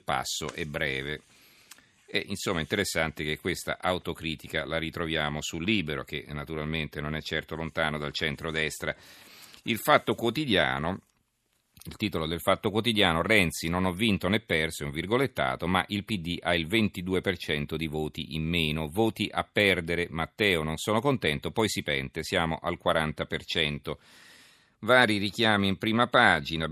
passo è breve. E, insomma, interessante che questa autocritica la ritroviamo sul Libero, che naturalmente non è certo lontano dal centro-destra. Il, Fatto Quotidiano, il titolo del Fatto Quotidiano, Renzi, non ho vinto né perso, è un virgolettato, ma il PD ha il 22% di voti in meno. Voti a perdere, Matteo, non sono contento, poi si pente, siamo al 40%. Vari richiami in prima pagina.